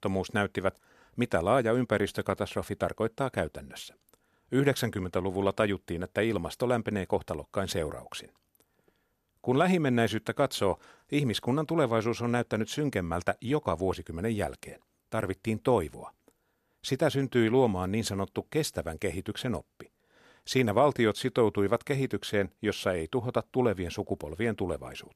näyttivät, mitä laaja ympäristökatastrofi tarkoittaa käytännössä. 90-luvulla tajuttiin, että ilmasto lämpenee kohtalokkain seurauksin. Kun lähimennäisyyttä katsoo, ihmiskunnan tulevaisuus on näyttänyt synkemmältä joka vuosikymmenen jälkeen. Tarvittiin toivoa. Sitä syntyi luomaan niin sanottu kestävän kehityksen oppi. Siinä valtiot sitoutuivat kehitykseen, jossa ei tuhota tulevien sukupolvien